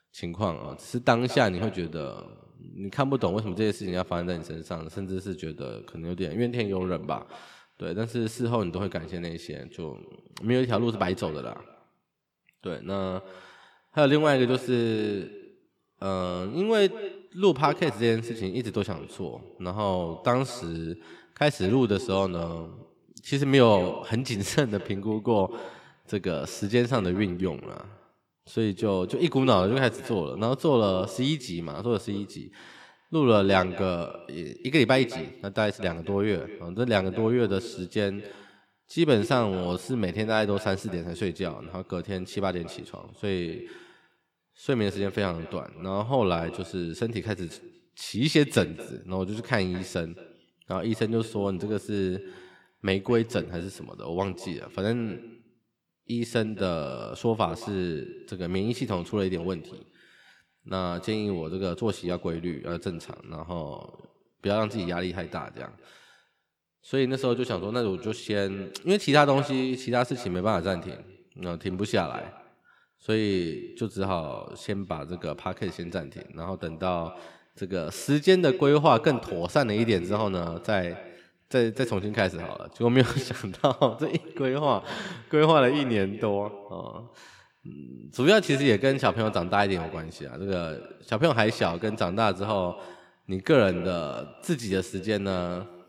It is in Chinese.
情况啊，只是当下你会觉得你看不懂为什么这些事情要发生在你身上，甚至是觉得可能有点怨天尤人吧，对。但是事后你都会感谢那些，就没有一条路是白走的啦。对，那还有另外一个就是，嗯、呃，因为录 p o d c a s e 这件事情一直都想做，然后当时开始录的时候呢，其实没有很谨慎的评估过这个时间上的运用啊。所以就就一股脑的就开始做了，然后做了十一集嘛，做了十一集，录了两个一个礼拜一集，那大概是两个多月。啊，这两个多月的时间，基本上我是每天大概都三四点才睡觉，然后隔天七八点起床，所以睡眠时间非常的短。然后后来就是身体开始起一些疹子，然后我就去看医生，然后医生就说你这个是玫瑰疹还是什么的，我忘记了，反正。医生的说法是，这个免疫系统出了一点问题。那建议我这个作息要规律，要正常，然后不要让自己压力太大，这样。所以那时候就想说，那我就先，因为其他东西、其他事情没办法暂停，那停不下来，所以就只好先把这个 p a k t 先暂停，然后等到这个时间的规划更妥善了一点之后呢，再。再再重新开始好了，结果没有想到这一规划，规划了一年多啊，嗯，主要其实也跟小朋友长大一点有关系啊。这个小朋友还小，跟长大之后你个人的自己的时间呢，